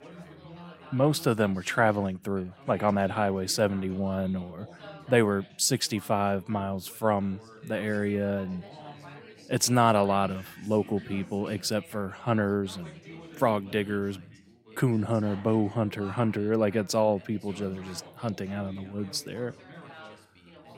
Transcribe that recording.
most of them were traveling through like on that highway 71, or they were 65 miles from the area, and it's not a lot of local people except for hunters and frog diggers, coon hunter, bow hunter, hunter. Like it's all people that are just hunting out in the woods there.